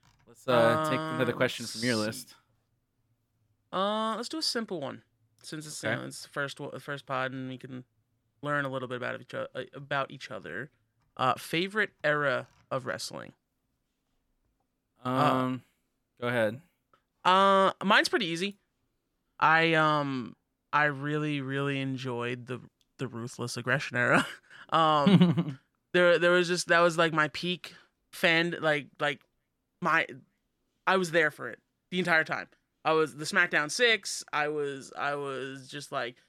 let's uh, uh, take another question from your see. list. Uh, let's do a simple one since it's, okay. you know, it's the first well, the first pod, and we can learn a little bit about each other, uh, about each other. Uh Favorite era of wrestling. Um, um, go ahead. Uh, mine's pretty easy. I, um, I really, really enjoyed the, the ruthless aggression era. Um, there, there was just, that was like my peak fan. Like, like my, I was there for it the entire time. I was the SmackDown six. I was, I was just like,